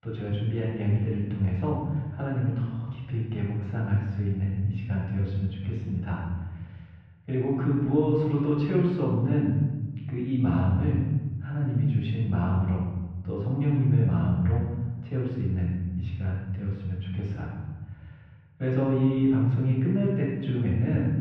또 제가 준비한 이야기들을 통해서 하나님을 더 깊이 있게 묵상할 수 있는 이 시간 되었으면 좋겠습니다.그리고 그 무엇으로도 채울 수 없는 그이 마음을 하나님이 주신 마음으로 또 성령님의 마음으로 채울 수 있는 이 시간 되었으면 좋겠어요.그래서 이 방송이 끝날 때쯤에는